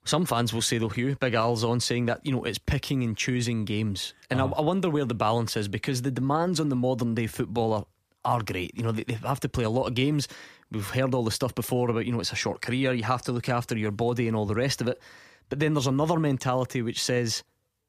Some fans will say they'll hear Big Al's on saying that you know it's picking and choosing games, and oh. I, I wonder where the balance is because the demands on the modern day footballer. Are great, you know. They, they have to play a lot of games. We've heard all the stuff before about you know it's a short career. You have to look after your body and all the rest of it. But then there's another mentality which says